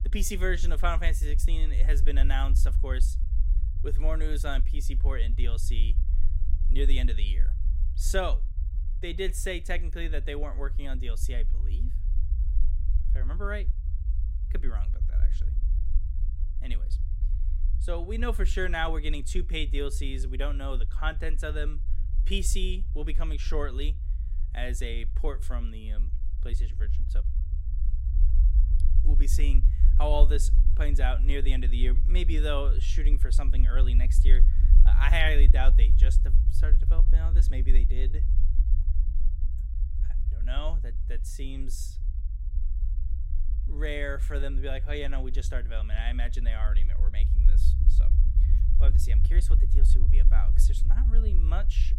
the pc version of final fantasy 16 it has been announced of course with more news on pc port and dlc near the end of the year so they did say technically that they weren't working on dlc i believe if i remember right could be wrong about that actually anyways so we know for sure now we're getting two paid DLCs, we don't know the contents of them. PC will be coming shortly as a port from the um, PlayStation version. So we'll be seeing how all this pans out near the end of the year. Maybe though shooting for something early next year. Uh, I highly doubt they just have started developing all this. Maybe they did. I don't know. That that seems rare for them to be like oh yeah no we just started development i imagine they already were making this so we'll have to see i'm curious what the dlc will be about because there's not really much